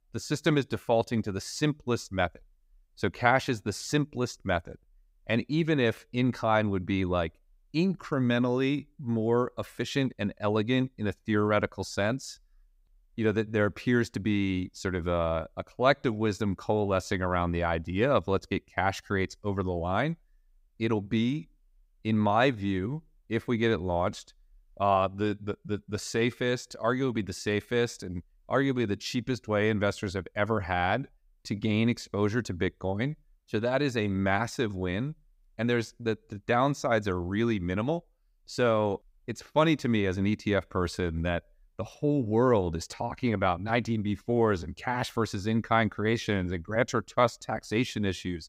the system is defaulting to the simplest method so cash is the simplest method and even if in-kind would be like incrementally more efficient and elegant in a theoretical sense you know that there appears to be sort of a, a collective wisdom coalescing around the idea of let's get cash creates over the line it'll be in my view, if we get it launched, uh, the, the, the, the safest, arguably the safest and arguably the cheapest way investors have ever had to gain exposure to bitcoin. so that is a massive win. and there's the, the downsides are really minimal. so it's funny to me as an etf person that the whole world is talking about 19 b4s and cash versus in-kind creations and grant or trust taxation issues.